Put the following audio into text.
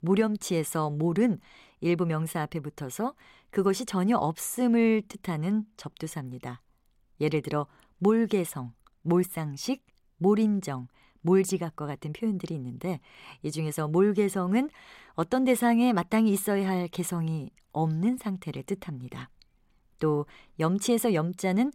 모렴치에서 모른 일부 명사 앞에 붙어서 그것이 전혀 없음을 뜻하는 접두사입니다. 예를 들어 몰개성, 몰상식, 몰인정, 몰지각과 같은 표현들이 있는데 이 중에서 몰개성은 어떤 대상에 마땅히 있어야 할 개성이 없는 상태를 뜻합니다. 또, 염치에서 염 자는